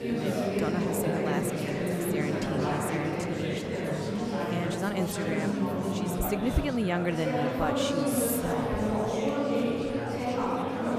and I don't know how to say her last name, but it's like Sarantini, Sarantini, or something. And she's on Instagram. She's significantly younger than me, but she's so like